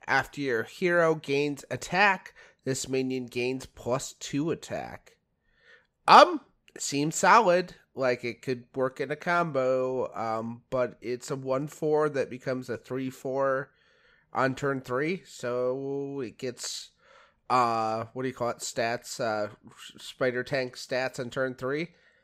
after your hero gains attack this minion gains plus two attack um seems solid like it could work in a combo um, but it's a 1-4 that becomes a 3-4 on turn 3 so it gets uh, what do you call it stats uh, spider tank stats on turn 3